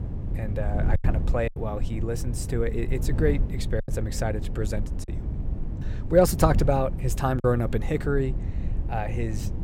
and uh, I kind of play it while he listens to it. it. It's a great experience. I'm excited to present it to you. We also talked about his time growing up in Hickory, uh, his